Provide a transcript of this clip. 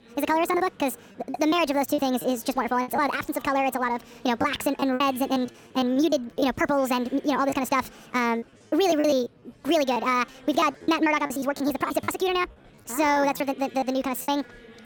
is the colorist on the book because the, the the marriage of those two things is just wonderful, and it's a lot of the absence of color. It's a lot of you know blacks and, and reds and and and muted you know purples and you know all this kind of stuff. Um, really, really really good uh we've got matt murdoch obviously he's working he's the pro- he's a prosecutor now oh, so that's sort of the the the, the new kind of swing